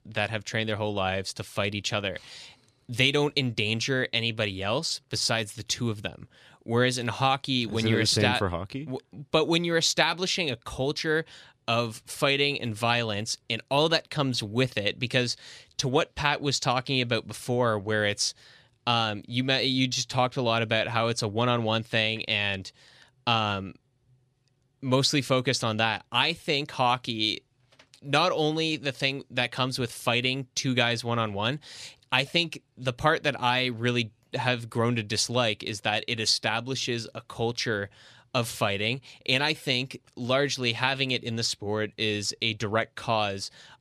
that have trained their whole lives to fight each other they don't endanger anybody else besides the two of them whereas in hockey Isn't when you're esta- same for hockey? W- but when you're establishing a culture of fighting and violence and all that comes with it because to what pat was talking about before where it's um, you met, you just talked a lot about how it's a one-on-one thing and um, mostly focused on that i think hockey not only the thing that comes with fighting two guys one on one I think the part that I really have grown to dislike is that it establishes a culture of fighting and I think largely having it in the sport is a direct cause